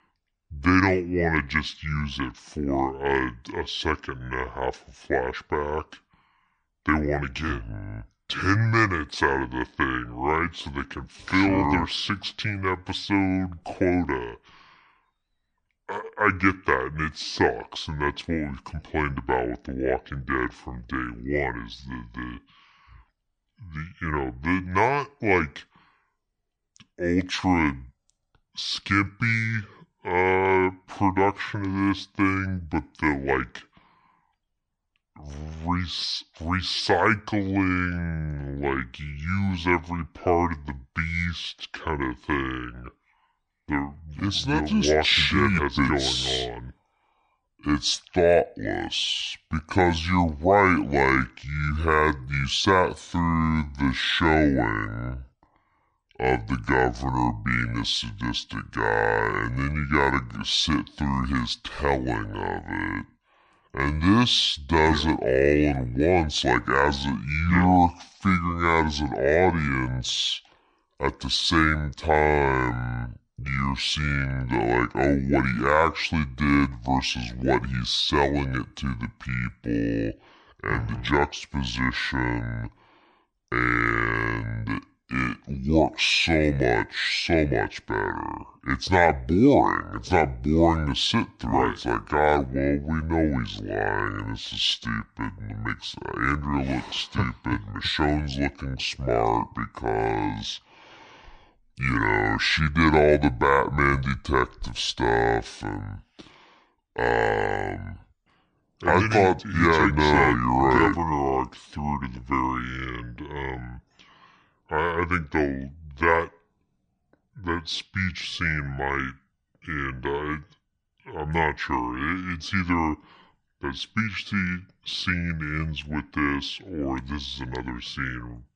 they don't want to just use it for a, a second and a half of flashback they want to get mm-hmm. 10 minutes out of the thing right so they can fill sure. their 16 episode quota I, I get that and it sucks and that's what we've complained about with the walking dead from day one is the the, the you know the not like ultra Skimpy uh production of this thing, but the like re- recycling, like use every part of the beast kind of thing. The, it's the not just Walking cheap. Dead has it's, going on. It's thoughtless because you're right. Like you had, you sat through the showing of the governor being a sadistic guy, and then you got to sit through his telling of it. And this does yeah. it all in once. Like as a, you're yeah. figuring out as an audience. At the same time, you're seeing that, like, oh, what he actually did versus what he's selling it to the people and mm-hmm. the juxtaposition. And it works so much, so much better. It's not boring. It's not boring to sit through. Right. It's like, God, well, we know he's lying and this is stupid and it makes Andrea look stupid. Michonne's looking smart because, you know, she did all the Batman detective stuff. And um and I thought, he, he yeah, takes no, that you're right. Governor arc through to the very end. Um I, I think that. That speech scene might, end. I, I'm not sure. It's either that speech c- scene ends with this, or this is another scene